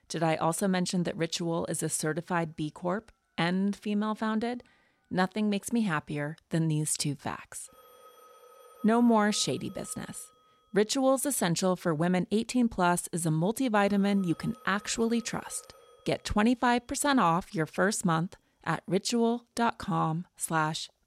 Did I also mention that Ritual is a certified B Corp and female-founded? Nothing makes me happier than these two facts. No more shady business. Ritual's Essential for Women 18 Plus is a multivitamin you can actually trust. Get 25% off your first month at